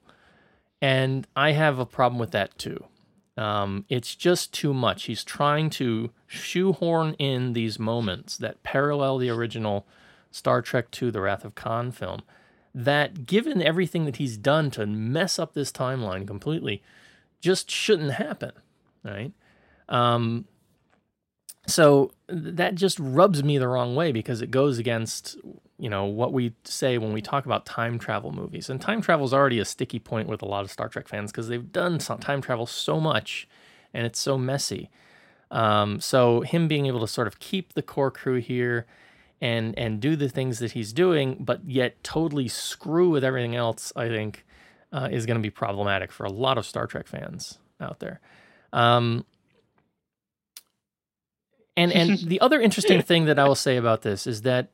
and i have a problem with that too um, it's just too much he's trying to shoehorn in these moments that parallel the original star trek ii the wrath of khan film that given everything that he's done to mess up this timeline completely just shouldn't happen right um, so that just rubs me the wrong way because it goes against you know, what we say when we talk about time travel movies and time travel is already a sticky point with a lot of Star Trek fans because they've done some time travel so much and it's so messy. Um, so him being able to sort of keep the core crew here and, and do the things that he's doing, but yet totally screw with everything else, I think, uh, is going to be problematic for a lot of Star Trek fans out there. Um... And, and the other interesting thing that I will say about this is that